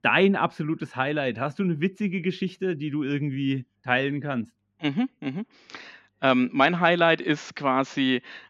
Dein absolutes Highlight. Hast du eine witzige Geschichte, die du irgendwie teilen kannst? Mhm, mh. ähm, mein Highlight ist quasi